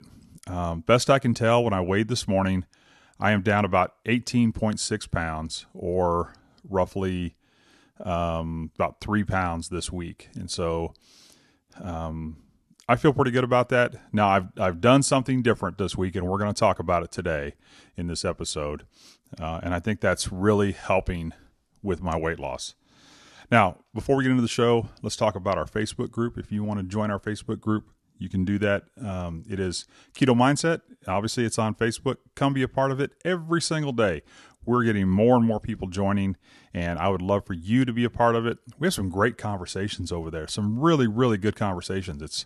um, best i can tell when i weighed this morning i am down about 18.6 pounds or roughly um, about three pounds this week and so um, I feel pretty good about that. Now I've I've done something different this week, and we're going to talk about it today, in this episode. Uh, and I think that's really helping with my weight loss. Now, before we get into the show, let's talk about our Facebook group. If you want to join our Facebook group, you can do that. Um, it is Keto Mindset. Obviously, it's on Facebook. Come be a part of it every single day. We're getting more and more people joining, and I would love for you to be a part of it. We have some great conversations over there. Some really really good conversations. It's